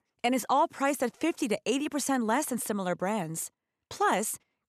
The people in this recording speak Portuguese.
And is all priced at 50 to 80% less than similar brands. Plus,